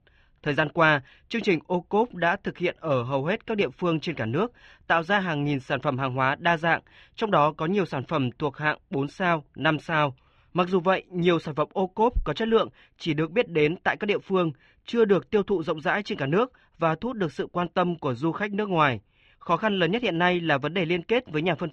Thời gian qua, chương trình ô cốp đã thực hiện ở hầu hết các địa phương trên cả nước, tạo ra hàng nghìn sản phẩm hàng hóa đa dạng, trong đó có nhiều sản phẩm thuộc hạng 4 sao, 5 sao. Mặc dù vậy, nhiều sản phẩm ô cốp có chất lượng chỉ được biết đến tại các địa phương, chưa được tiêu thụ rộng rãi trên cả nước và thu hút được sự quan tâm của du khách nước ngoài. Khó khăn lớn nhất hiện nay là vấn đề liên kết với nhà phân